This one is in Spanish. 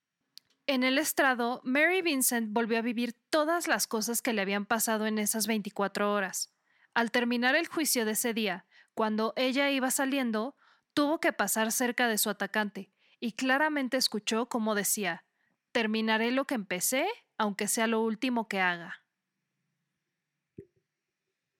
En el estrado, Mary Vincent volvió a vivir todas las cosas que le habían pasado en esas 24 horas. Al terminar el juicio de ese día, cuando ella iba saliendo, tuvo que pasar cerca de su atacante y claramente escuchó cómo decía, terminaré lo que empecé, aunque sea lo último que haga.